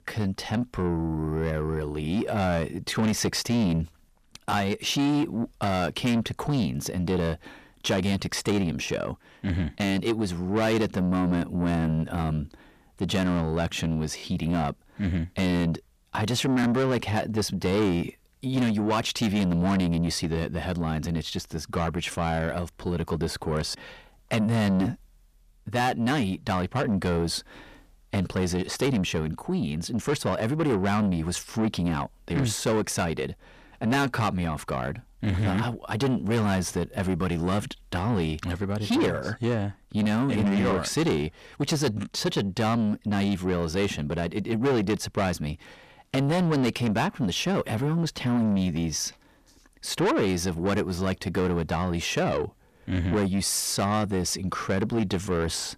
contemporarily uh, 2016 I, she uh, came to queen's and did a gigantic stadium show mm-hmm. and it was right at the moment when um, the general election was heating up mm-hmm. and i just remember like had this day you know, you watch TV in the morning and you see the, the headlines, and it's just this garbage fire of political discourse. and then that night, Dolly Parton goes and plays a stadium show in Queens. and first of all, everybody around me was freaking out. They were mm. so excited, and that caught me off guard. Mm-hmm. I, thought, I, I didn't realize that everybody loved Dolly, everybody here, does. yeah, you know, in, in New, New York. York City, which is a such a dumb naive realization, but i it, it really did surprise me. And then, when they came back from the show, everyone was telling me these stories of what it was like to go to a Dolly show, mm-hmm. where you saw this incredibly diverse,